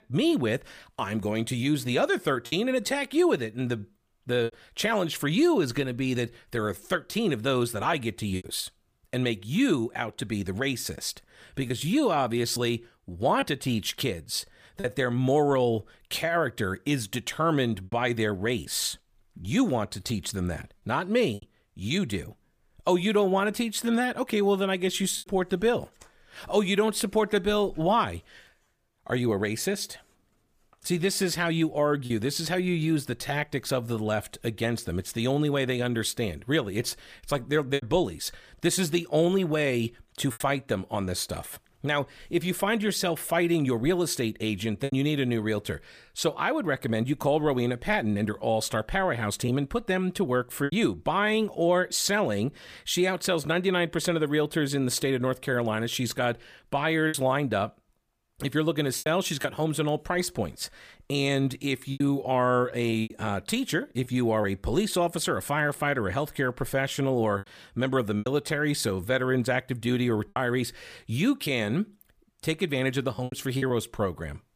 me with I'm going to use the other 13 and attack you with it and the the challenge for you is going to be that there are 13 of those that I get to use and make you out to be the racist because you obviously want to teach kids that their moral character is determined by their race. You want to teach them that. Not me, you do. Oh, you don't want to teach them that? Okay, well then I guess you support the bill. Oh, you don't support the bill? Why? Are you a racist? See, this is how you argue. This is how you use the tactics of the left against them. It's the only way they understand. Really, it's it's like they're they're bullies. This is the only way to fight them on this stuff. Now, if you find yourself fighting your real estate agent, then you need a new realtor. So I would recommend you call Rowena Patton and her all star powerhouse team and put them to work for you. Buying or selling, she outsells 99% of the realtors in the state of North Carolina. She's got buyers lined up. If you're looking to sell, she's got homes in all price points. And if you are a uh, teacher, if you are a police officer, a firefighter, a healthcare professional, or member of the military—so veterans, active duty, or retirees—you can take advantage of the Homes for Heroes program,